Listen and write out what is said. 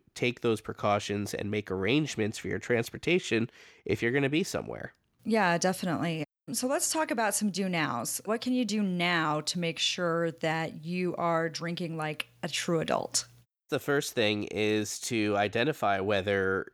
take those precautions and make arrangements for your transportation if you're gonna be somewhere. Yeah, definitely. So let's talk about some do nows. What can you do now to make sure that you are drinking like a true adult? The first thing is to identify whether